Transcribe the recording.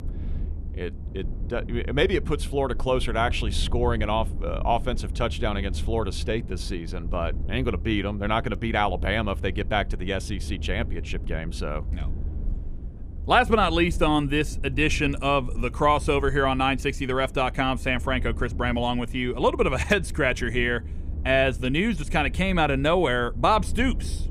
it it maybe it puts Florida closer to actually scoring an off uh, offensive touchdown against Florida State this season but they ain't going to beat them they're not going to beat Alabama if they get back to the SEC championship game so no last but not least on this edition of the crossover here on 960 the ref. Com, Sam San Franco Chris Bram along with you a little bit of a head scratcher here as the news just kind of came out of nowhere Bob Stoops